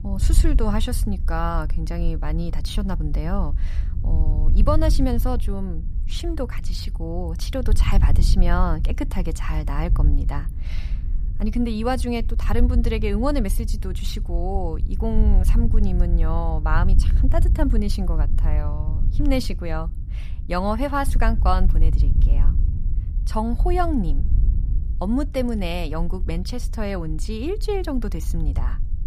수술도 하셨으니까 굉장히 많이 다치셨나본데요. 어, 입원하시면서 좀, 쉼도 가지시고, 치료도 잘 받으시면 깨끗하게 잘 나을 겁니다. 아니, 근데 이 와중에 또 다른 분들에게 응원의 메시지도 주시고, 2039님은요, 마음이 참 따뜻한 분이신 것 같아요. 힘내시고요. 영어 회화 수강권 보내드릴게요. 정호영님, 업무 때문에 영국 맨체스터에 온지 일주일 정도 됐습니다.